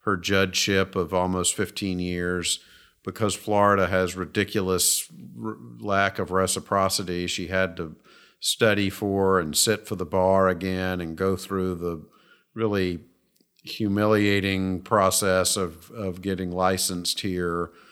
her judgeship of almost 15 years because Florida has ridiculous r- lack of reciprocity, she had to study for and sit for the bar again, and go through the really humiliating process of, of getting licensed here.